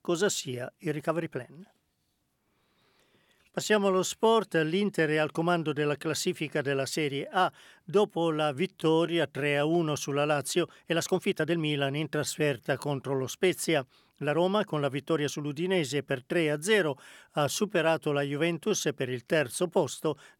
cosa sia il recovery plan. Passiamo allo sport. L'Inter è al comando della classifica della Serie A dopo la vittoria 3-1 sulla Lazio e la sconfitta del Milan in trasferta contro lo Spezia. La Roma, con la vittoria sull'Udinese per 3-0, ha superato la Juventus per il terzo posto